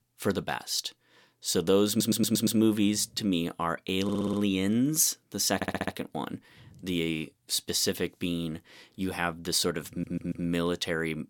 for the best. So, those movies to me are Aliens, the second one, the specific being you have the sort of military